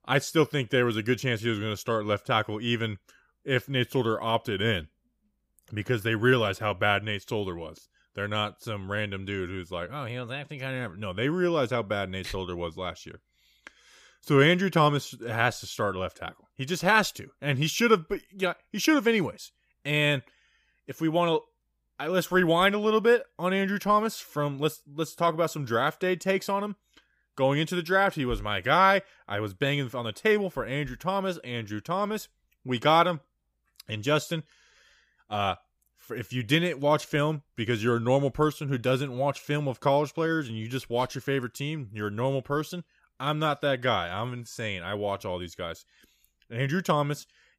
I still think there was a good chance he was going to start left tackle even if Nate Solder opted in because they realized how bad Nate Solder was. They're not some random dude who's like, "Oh, he was acting kind of..." Effort. No, they realize how bad Nate Solder was last year. So Andrew Thomas has to start left tackle. He just has to, and he should have. Yeah, he should have anyways. And if we want to, let's rewind a little bit on Andrew Thomas. From let's let's talk about some draft day takes on him going into the draft. He was my guy. I was banging on the table for Andrew Thomas. Andrew Thomas, we got him, and Justin, uh. If you didn't watch film because you're a normal person who doesn't watch film of college players and you just watch your favorite team, you're a normal person. I'm not that guy. I'm insane. I watch all these guys. Andrew Thomas